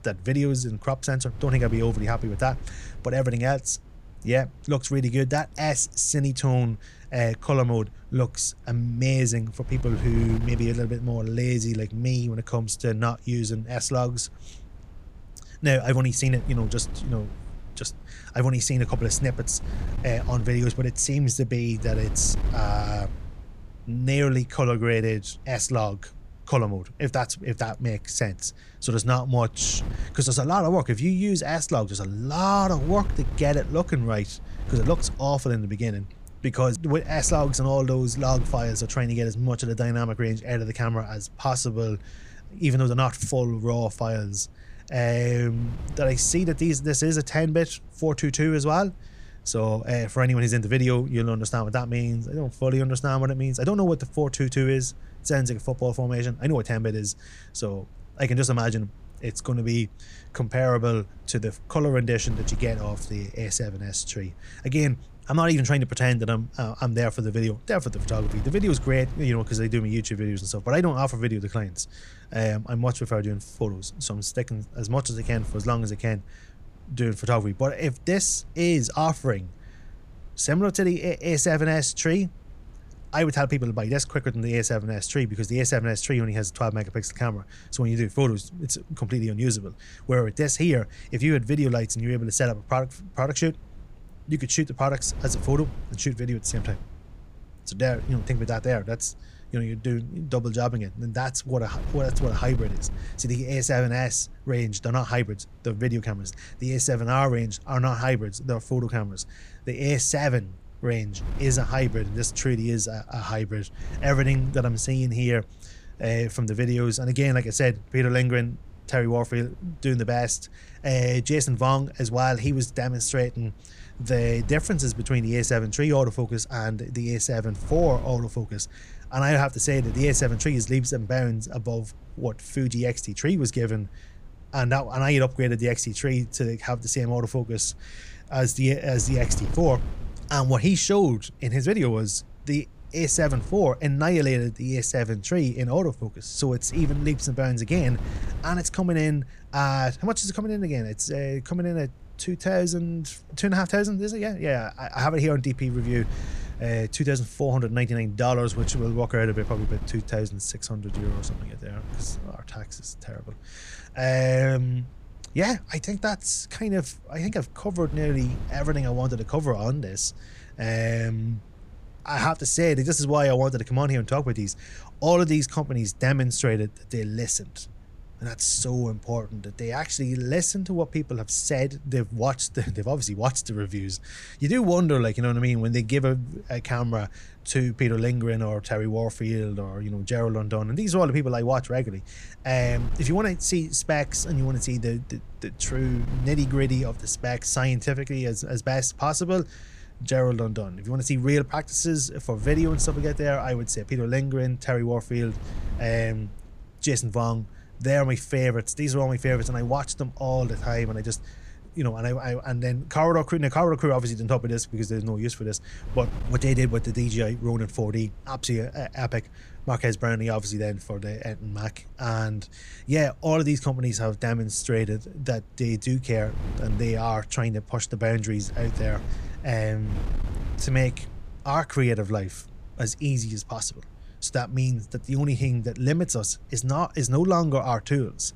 that videos in crop sensor. Don't think I'd be overly happy with that. But everything else, yeah, looks really good. That S Cinitone uh, color mode looks amazing for people who may be a little bit more lazy like me when it comes to not using S logs. Now I've only seen it, you know, just you know. Just, I've only seen a couple of snippets uh, on videos, but it seems to be that it's uh, nearly color graded s log color mode. If that's if that makes sense, so there's not much because there's a lot of work. If you use s log, there's a lot of work to get it looking right because it looks awful in the beginning. Because with s logs and all those log files are trying to get as much of the dynamic range out of the camera as possible, even though they're not full raw files. Um, that I see that these this is a 10 bit 422 as well. So, uh, for anyone who's in the video, you'll understand what that means. I don't fully understand what it means, I don't know what the 422 is. It sounds like a football formation, I know what 10 bit is. So, I can just imagine it's going to be comparable to the color rendition that you get off the A7S3. Again. I'm not even trying to pretend that I'm uh, I'm there for the video, there for the photography. The video is great, you know, because they do me YouTube videos and stuff. But I don't offer video to clients. Um, I much prefer doing photos, so I'm sticking as much as I can for as long as I can doing photography. But if this is offering similar to the A7S III, I would tell people to buy this quicker than the A7S III because the A7S III only has a 12 megapixel camera, so when you do photos, it's completely unusable. Whereas this here, if you had video lights and you were able to set up a product product shoot you Could shoot the products as a photo and shoot video at the same time. So there, you know, think about that there. That's you know, you do, you're doing double jobbing it. And that's what a well, that's what a hybrid is. See so the A7S range, they're not hybrids, they're video cameras. The A7R range are not hybrids, they're photo cameras. The A7 range is a hybrid, and this truly is a, a hybrid. Everything that I'm seeing here, uh, from the videos, and again, like I said, Peter Lindgren, Terry Warfield doing the best. Uh, Jason Vong as well. He was demonstrating the differences between the A7 III autofocus and the A7 IV autofocus. And I have to say that the A7 III is leaps and bounds above what Fuji XT3 was given. And, that, and I had upgraded the XT3 to have the same autofocus as the, as the XT4. And what he showed in his video was the. A seven four annihilated the A 73 in autofocus, so it's even leaps and bounds again, and it's coming in at how much is it coming in again? It's uh, coming in at two thousand two and a half thousand, is it? Yeah, yeah, I, I have it here on DP review, uh, two thousand four hundred ninety nine dollars, which will walk out a bit, probably about two thousand six hundred euro or something out there, because our tax is terrible. Um, yeah, I think that's kind of I think I've covered nearly everything I wanted to cover on this. Um, I have to say that this is why I wanted to come on here and talk about these. All of these companies demonstrated that they listened, and that's so important that they actually listen to what people have said. They've watched; they've obviously watched the reviews. You do wonder, like you know what I mean, when they give a, a camera to Peter Lindgren or Terry Warfield or you know Gerald Undone, and these are all the people I watch regularly. Um, if you want to see specs and you want to see the the, the true nitty gritty of the specs scientifically as as best possible. Gerald undone. If you want to see real practices for video and stuff, I get there. I would say Peter Lindgren, Terry Warfield, um, Jason Vong. They are my favorites. These are all my favorites, and I watch them all the time. And I just. You know and I, I, and then Corridor crew now corridor crew obviously didn't top of this because there's no use for this but what they did with the DJI Ronin 4D absolutely epic Marquez Brownlee, obviously then for the Eton Mac and yeah all of these companies have demonstrated that they do care and they are trying to push the boundaries out there um, to make our creative life as easy as possible. So that means that the only thing that limits us is not is no longer our tools.